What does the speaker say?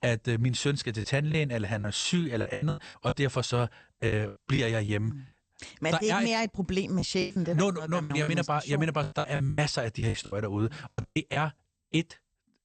at øh, min søn skal til tandlægen, eller han er syg, eller andet, og derfor så øh, bliver jeg hjemme. Men der det er, er mere et... et problem med chefen det no, no, der, der no, no, med men jeg mener, bare, jeg mener bare, at der er masser af de her historier derude. Og det er et,